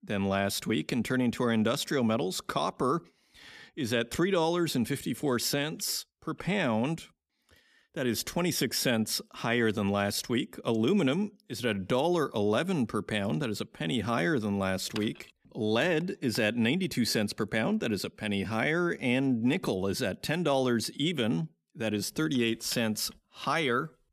than last week. And turning to our industrial metals, copper is at $3.54 per pound. That is 26 cents higher than last week. Aluminum is at $1.11 per pound. That is a penny higher than last week. Lead is at 92 cents per pound. That is a penny higher. And nickel is at $10 even. That is 38 cents higher